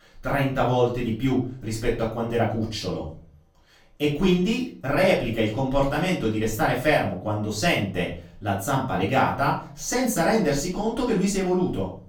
30 volte di più rispetto a quando era cucciolo. E quindi replica il comportamento di restare fermo quando sente la zampa legata senza rendersi conto che lui si è evoluto,